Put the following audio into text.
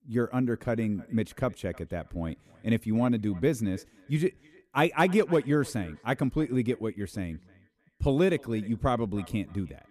You're undercutting Mitch Kupchak at that point, right. and if you want to do business, you. Just, I, I get what you're saying. I completely get what you're saying. Mm-hmm. Politically, you probably can't do that.